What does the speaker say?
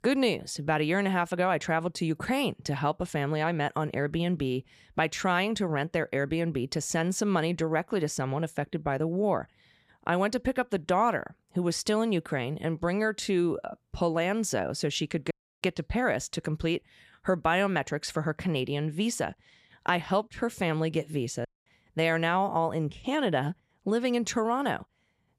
Good news. About a year and a half ago, I traveled to Ukraine to help a family I met on Airbnb by trying to rent their Airbnb to send some money directly to someone affected by the war. I went to pick up the daughter, who was still in Ukraine, and bring her to Polanzo so she could go get to Paris to complete her biometrics for her Canadian visa. I helped her family get visas. They are now all in Canada, living in Toronto.